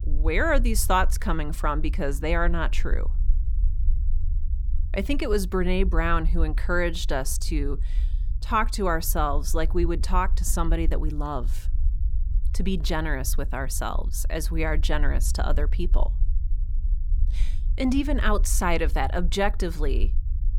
where are these thoughts coming from? Because they are not true. I think it was Brene Brown who encouraged us to talk to ourselves like we would talk to somebody that we love to be generous with ourselves as we are generous to other people and even outside of that objectively